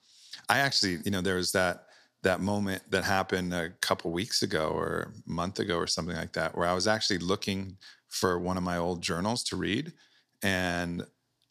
I actually, you know, there was that, that moment that happened a couple weeks ago or a month ago or something like that, where I was actually looking for one of my old journals to read. And